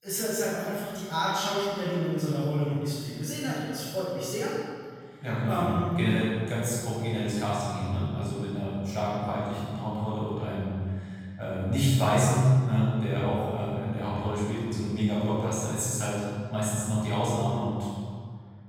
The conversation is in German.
es ist halt auch einfach die Art Schauspieler, die man in so einer Rolle noch nicht so viel gesehen hat und das freut mich sehr. Ja, genau. Um, ja. Generell ganz originelles Casting hier, ne? Also mit einer starken weiblichen Hauptrolle und einem äh, nicht-weißen, ne? der auch äh, in der Hauptrolle spielt, in so einem Mega-Blockbuster, ist es halt meistens noch die Ausnahme und